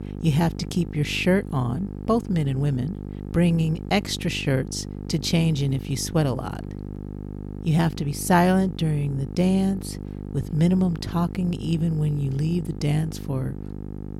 You have to keep your shirt on, both men and women, bringing extra shirts. To change in if you sweat a lot, you have to be silent during the dance with minimum talking even when you leave the dance. For